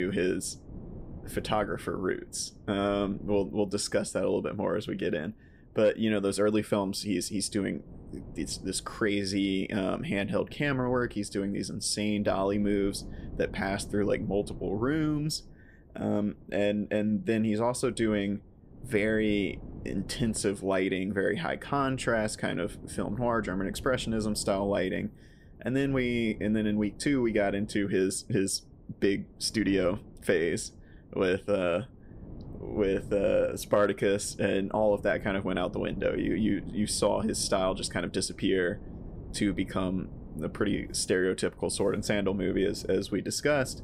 his Photographer roots. Um, we'll we'll discuss that a little bit more as we get in. But you know, those early films, he's he's doing these this crazy um handheld camera work. He's doing these insane dolly moves that pass through like multiple rooms. Um, and and then he's also doing very intensive lighting, very high contrast kind of film noir, German expressionism style lighting. And then we and then in week two we got into his his big studio phase with uh with uh Spartacus and all of that kind of went out the window. You you you saw his style just kind of disappear to become the pretty stereotypical Sword and Sandal movie as as we discussed.